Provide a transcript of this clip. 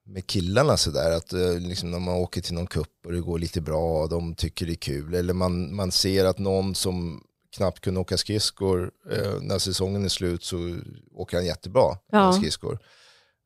med killarna så där, Att liksom, när man åker till någon kupp och det går lite bra och de tycker det är kul. Eller man, man ser att någon som knappt kunde åka skridskor, eh, när säsongen är slut så åker han jättebra med ja. skridskor.